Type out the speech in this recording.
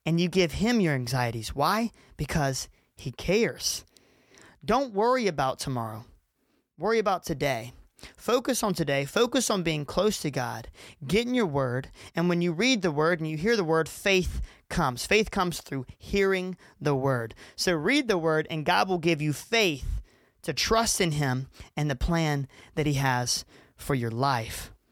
and you give Him your anxieties. Why? Because He cares. Don't worry about tomorrow. Worry about today. Focus on today. Focus on being close to God. Get in your Word. And when you read the Word and you hear the Word, faith comes. Faith comes through hearing the Word. So read the Word and God will give you faith to trust in Him and the plan that He has for your life.